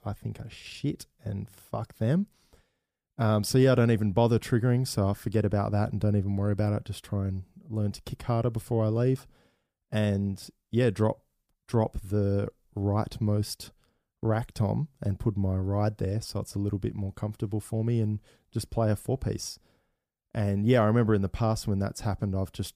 I think are shit and fuck them. Um, so yeah, I don't even bother triggering, so I forget about that and don't even worry about it. Just try and learn to kick harder before I leave, and yeah, drop drop the rightmost rack tom and put my ride there, so it's a little bit more comfortable for me, and just play a four piece. And yeah, I remember in the past when that's happened, I've just